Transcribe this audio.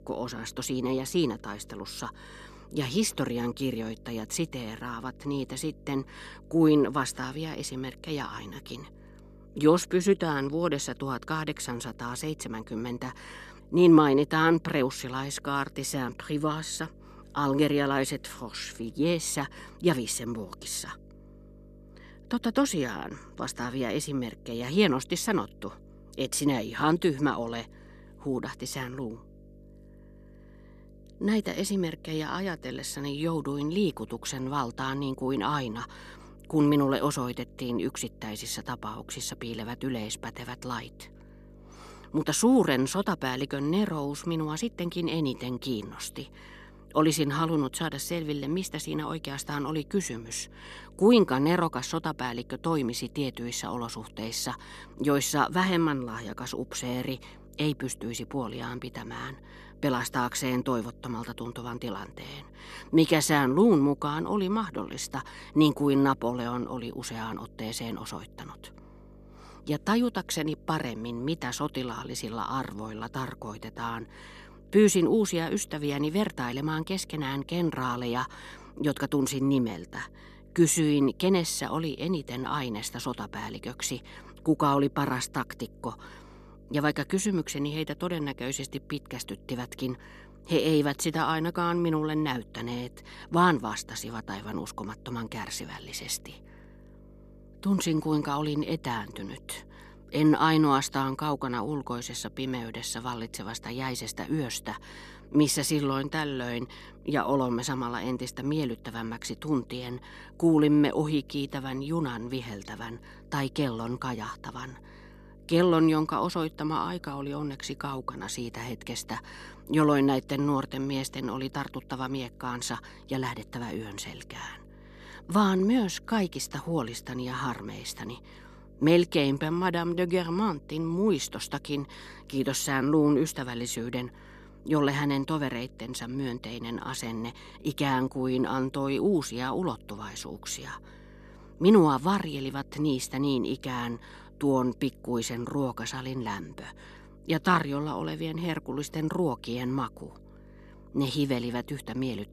siinä ja siinä taistelussa. Ja historian kirjoittajat siteeraavat niitä sitten kuin vastaavia esimerkkejä ainakin. Jos pysytään vuodessa 1870, niin mainitaan preussilaiskaarti Saint-Privassa, algerialaiset Frosfigiessä ja Wissenburgissa. Totta tosiaan, vastaavia esimerkkejä hienosti sanottu, et sinä ihan tyhmä ole, huudahti saint luu. Näitä esimerkkejä ajatellessani jouduin liikutuksen valtaan niin kuin aina, kun minulle osoitettiin yksittäisissä tapauksissa piilevät yleispätevät lait. Mutta suuren sotapäällikön nerous minua sittenkin eniten kiinnosti. Olisin halunnut saada selville, mistä siinä oikeastaan oli kysymys. Kuinka nerokas sotapäällikkö toimisi tietyissä olosuhteissa, joissa vähemmän lahjakas upseeri ei pystyisi puoliaan pitämään pelastaakseen toivottomalta tuntuvan tilanteen, mikä sään luun mukaan oli mahdollista, niin kuin Napoleon oli useaan otteeseen osoittanut. Ja tajutakseni paremmin, mitä sotilaallisilla arvoilla tarkoitetaan, pyysin uusia ystäviäni vertailemaan keskenään kenraaleja, jotka tunsin nimeltä. Kysyin, kenessä oli eniten aineesta sotapäälliköksi, kuka oli paras taktikko. Ja vaikka kysymykseni heitä todennäköisesti pitkästyttivätkin, he eivät sitä ainakaan minulle näyttäneet, vaan vastasivat aivan uskomattoman kärsivällisesti. Tunsin kuinka olin etääntynyt. En ainoastaan kaukana ulkoisessa pimeydessä vallitsevasta jäisestä yöstä, missä silloin tällöin ja olomme samalla entistä miellyttävämmäksi tuntien kuulimme ohikiitävän junan viheltävän tai kellon kajahtavan. Kellon, jonka osoittama aika oli onneksi kaukana siitä hetkestä, jolloin näiden nuorten miesten oli tartuttava miekkaansa ja lähdettävä yön selkään. Vaan myös kaikista huolistani ja harmeistani. Melkeinpä Madame de Germantin muistostakin, kiitos luun ystävällisyyden, jolle hänen tovereittensa myönteinen asenne ikään kuin antoi uusia ulottuvaisuuksia. Minua varjelivat niistä niin ikään, Tuon pikkuisen ruokasalin lämpö ja tarjolla olevien herkullisten ruokien maku. Ne hivelivät yhtä